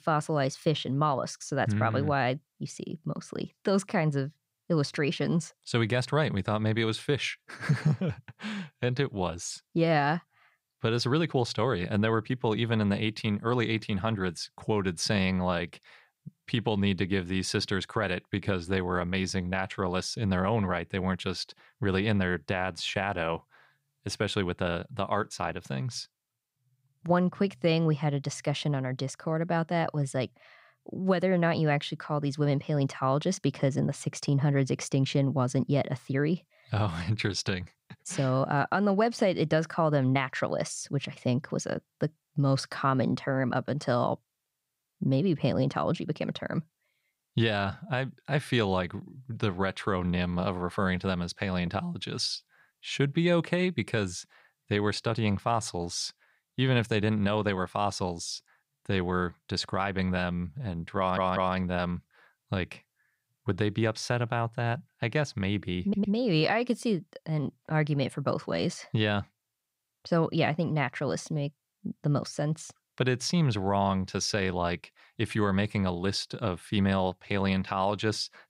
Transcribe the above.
fossilized fish and mollusks so that's mm. probably why you see mostly those kinds of illustrations so we guessed right we thought maybe it was fish and it was yeah but it's a really cool story and there were people even in the 18 early 1800s quoted saying like people need to give these sisters credit because they were amazing naturalists in their own right they weren't just really in their dad's shadow especially with the the art side of things one quick thing we had a discussion on our discord about that was like whether or not you actually call these women paleontologists because in the 1600s extinction wasn't yet a theory oh interesting so uh, on the website it does call them naturalists which i think was a, the most common term up until maybe paleontology became a term yeah i, I feel like the retro nym of referring to them as paleontologists should be okay because they were studying fossils even if they didn't know they were fossils they were describing them and drawing them like would they be upset about that? I guess maybe maybe I could see an argument for both ways, yeah, so yeah, I think naturalists make the most sense, but it seems wrong to say, like if you are making a list of female paleontologists